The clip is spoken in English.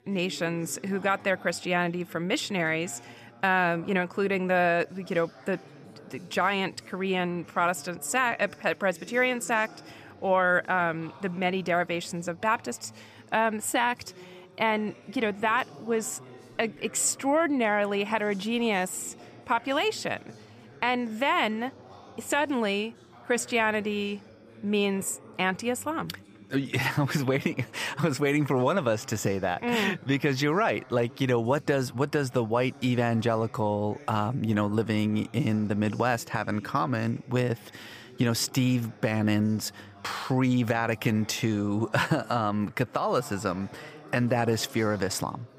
nations who got their Christianity from missionaries, um, you know, including the, the you know the the giant Korean Protestant sect, Presbyterian sect, or um, the many derivations of Baptist um, sect, and you know that was an extraordinarily heterogeneous population. And then suddenly, Christianity means anti-Islam. I was waiting, I was waiting for one of us to say that because you're right. Like, you know, what does, what does the white evangelical, um, you know, living in the Midwest have in common with, you know, Steve Bannon's pre Vatican II, um, Catholicism? And that is fear of Islam.